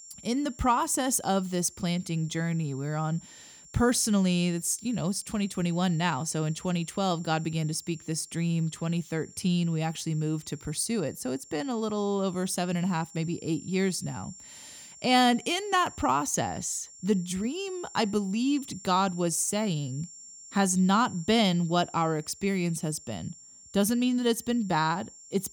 in the process of this planting journey we're on personally it's you know it's 2021 now so in 2012 god began to speak this dream 2013 we actually moved to pursue it so it's been a little over seven and a half maybe eight years now and in that process the dream i believed god was saying has not been what our experience has been doesn't mean that it's been bad it's